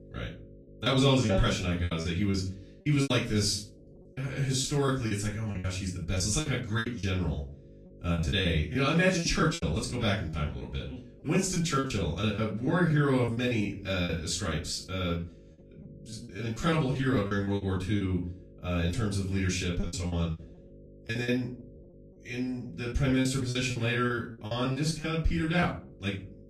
Right. That was always the so, impression I got is that he was, he was like this historically. It's like, oh my gosh, he's the best. It's like a great general uh, today. You know, imagine Churchill. Let's go back in time a little bit. Mm-hmm. Winston Churchill, a, a war hero of many uh, stripes, uh, an incredible hero during World War II uh, in terms of leadership and so on. And then in the prime minister position later on, just kind of petered out. Like,